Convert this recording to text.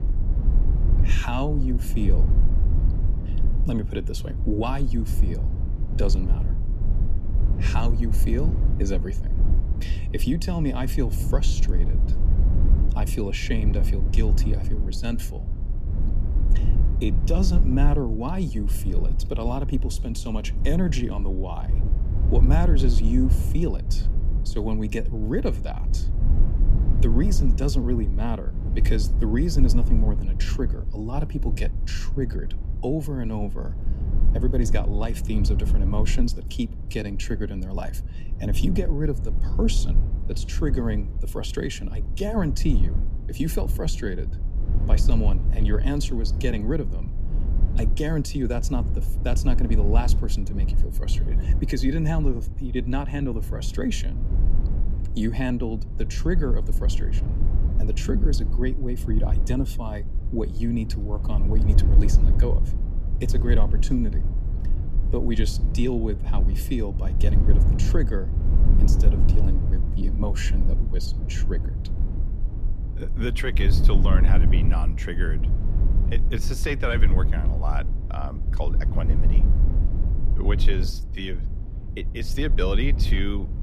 How you feel, let me put it this way why you feel. Doesn't matter. How you feel is everything. If you tell me I feel frustrated, I feel ashamed, I feel guilty, I feel resentful, it doesn't matter why you feel it, but a lot of people spend so much energy on the why. What matters is you feel it. So when we get rid of that, the reason doesn't really matter because the reason is nothing more than a trigger. A lot of people get triggered over and over. Everybody's got life themes of different emotions that keep getting triggered in their life. And if you get rid of the person that's triggering the frustration, I guarantee you. If you felt frustrated by someone and your answer was getting rid of them, I guarantee you that's not the that's not going to be the last person to make you feel frustrated because you didn't handle the, you did not handle the frustration. You handled the trigger of the frustration. And the trigger is a great way for you to identify what you need to work on and what you need to release and let go of it's a great opportunity but we just deal with how we feel by getting rid of the trigger instead of dealing with the emotion that was triggered the trick is to learn how to be non-triggered it, it's a state that i've been working on a lot um, called equanimity which is the it, it's the ability to